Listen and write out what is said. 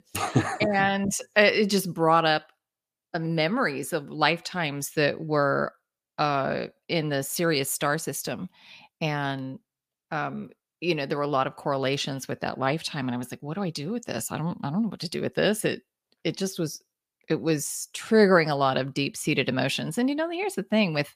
and it, it just brought up. Memories of lifetimes that were uh, in the Sirius star system, and um, you know there were a lot of correlations with that lifetime. And I was like, "What do I do with this? I don't, I don't know what to do with this." It, it just was, it was triggering a lot of deep seated emotions. And you know, here's the thing with,